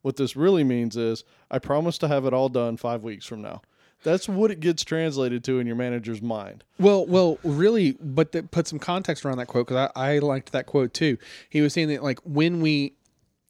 What this really means is I promise to have it all done five weeks from now. That's what it gets translated to in your manager's mind. Well, well, really, but put some context around that quote, because I, I liked that quote too. He was saying that like when we